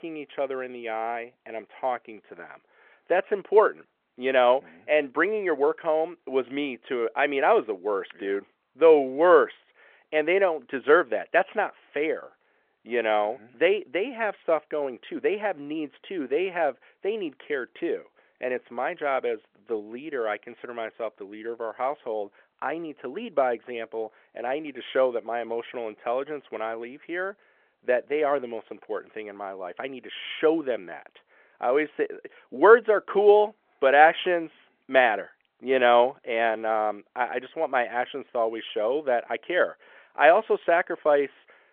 each other in the eye and I'm talking to them. That's important, you know? Mm-hmm. And bringing your work home was me to I mean I was the worst, dude. The worst. And they don't deserve that. That's not fair. You know? Mm-hmm. They they have stuff going too. They have needs too. They have they need care too. And it's my job as the leader, I consider myself the leader of our household, I need to lead by example and I need to show that my emotional intelligence when I leave here that they are the most important thing in my life. I need to show them that. I always say, words are cool, but actions matter, you know? And um, I, I just want my actions to always show that I care. I also sacrifice